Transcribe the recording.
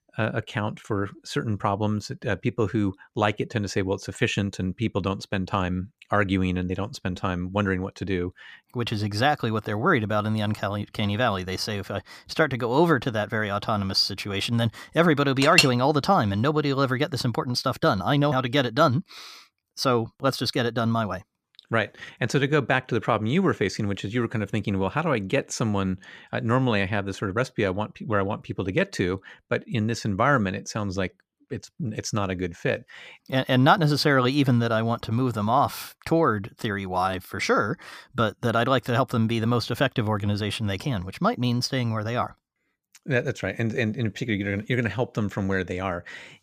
uh, account for certain problems. Uh, people who like it tend to say, well, it's efficient and people don't spend time arguing and they don't spend time wondering what to do, which is exactly what they're worried about in the Uncanny Valley. They say, if I start to go over to that very autonomous situation, then everybody will be arguing all the time and nobody will ever get this important stuff done. I know how to get it done, so let's just get it done my way. Right. And so to go back to the problem you were facing, which is you were kind of thinking, well, how do I get someone? Uh, normally, I have this sort of recipe I want pe- where I want people to get to, but in this environment, it sounds like it's, it's not a good fit. And, and not necessarily even that I want to move them off toward theory Y for sure, but that I'd like to help them be the most effective organization they can, which might mean staying where they are. That, that's right. And, and in particular, you're going to help them from where they are.